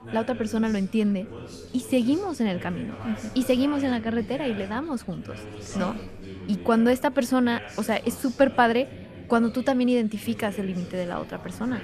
la otra persona lo entiende. Y seguimos en el camino. Uh-huh. Y seguimos en la carretera y le damos juntos, ¿no? Sí. Y cuando esta persona, o sea, es súper padre cuando tú también identificas el límite de la otra persona